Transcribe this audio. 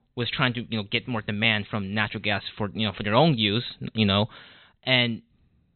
was trying to you know get more demand from natural gas for you know for their own use you know, and